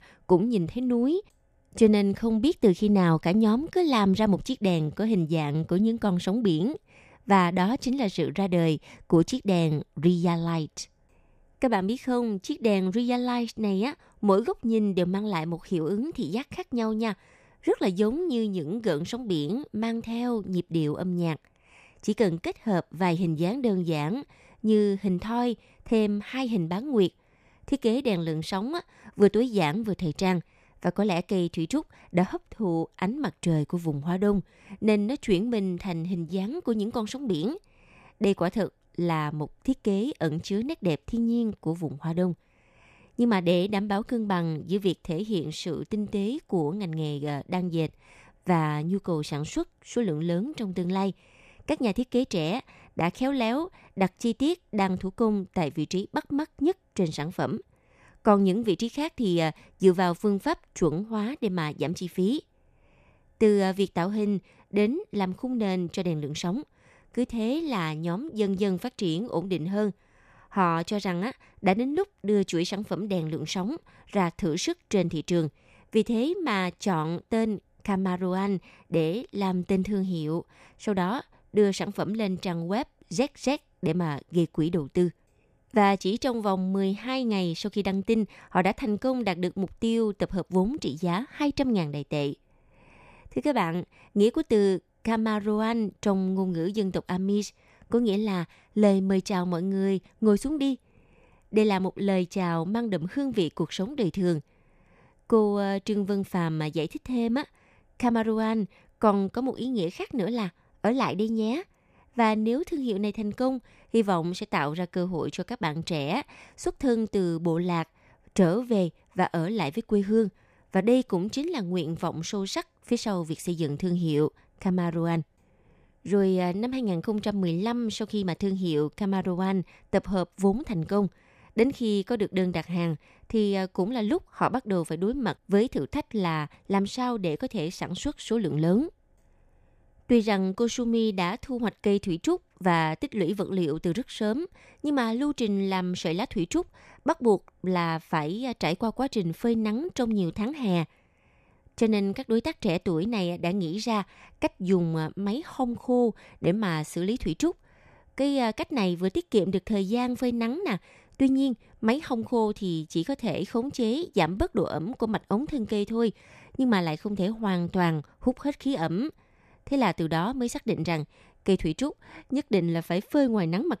cũng nhìn thấy núi cho nên không biết từ khi nào cả nhóm cứ làm ra một chiếc đèn có hình dạng của những con sóng biển. Và đó chính là sự ra đời của chiếc đèn Ria Light. Các bạn biết không, chiếc đèn Ria này á, mỗi góc nhìn đều mang lại một hiệu ứng thị giác khác nhau nha. Rất là giống như những gợn sóng biển mang theo nhịp điệu âm nhạc. Chỉ cần kết hợp vài hình dáng đơn giản như hình thoi thêm hai hình bán nguyệt. Thiết kế đèn lượng sóng á, vừa tối giản vừa thời trang và có lẽ cây thủy trúc đã hấp thụ ánh mặt trời của vùng Hoa Đông nên nó chuyển mình thành hình dáng của những con sóng biển. Đây quả thực là một thiết kế ẩn chứa nét đẹp thiên nhiên của vùng Hoa Đông. Nhưng mà để đảm bảo cân bằng giữa việc thể hiện sự tinh tế của ngành nghề đang dệt và nhu cầu sản xuất số lượng lớn trong tương lai, các nhà thiết kế trẻ đã khéo léo đặt chi tiết đang thủ công tại vị trí bắt mắt nhất trên sản phẩm. Còn những vị trí khác thì dựa vào phương pháp chuẩn hóa để mà giảm chi phí. Từ việc tạo hình đến làm khung nền cho đèn lượng sống, cứ thế là nhóm dân dân phát triển ổn định hơn. Họ cho rằng đã đến lúc đưa chuỗi sản phẩm đèn lượng sống ra thử sức trên thị trường. Vì thế mà chọn tên Camaroan để làm tên thương hiệu, sau đó đưa sản phẩm lên trang web ZZ để mà gây quỹ đầu tư và chỉ trong vòng 12 ngày sau khi đăng tin, họ đã thành công đạt được mục tiêu tập hợp vốn trị giá 200.000 đại tệ. Thưa các bạn, nghĩa của từ Camaroan trong ngôn ngữ dân tộc Amish có nghĩa là lời mời chào mọi người ngồi xuống đi. Đây là một lời chào mang đậm hương vị cuộc sống đời thường. Cô Trương Vân Phạm mà giải thích thêm á, Camaroan còn có một ý nghĩa khác nữa là ở lại đi nhé. Và nếu thương hiệu này thành công hy vọng sẽ tạo ra cơ hội cho các bạn trẻ xuất thân từ bộ lạc trở về và ở lại với quê hương. Và đây cũng chính là nguyện vọng sâu sắc phía sau việc xây dựng thương hiệu Camaruan. Rồi năm 2015, sau khi mà thương hiệu Camaruan tập hợp vốn thành công, đến khi có được đơn đặt hàng, thì cũng là lúc họ bắt đầu phải đối mặt với thử thách là làm sao để có thể sản xuất số lượng lớn. Tuy rằng Kosumi đã thu hoạch cây thủy trúc và tích lũy vật liệu từ rất sớm, nhưng mà lưu trình làm sợi lá thủy trúc bắt buộc là phải trải qua quá trình phơi nắng trong nhiều tháng hè. Cho nên các đối tác trẻ tuổi này đã nghĩ ra cách dùng máy hong khô để mà xử lý thủy trúc. cái cách này vừa tiết kiệm được thời gian phơi nắng nè. Tuy nhiên, máy hong khô thì chỉ có thể khống chế giảm bớt độ ẩm của mạch ống thân cây thôi, nhưng mà lại không thể hoàn toàn hút hết khí ẩm. Thế là từ đó mới xác định rằng cây thủy trúc nhất định là phải phơi ngoài nắng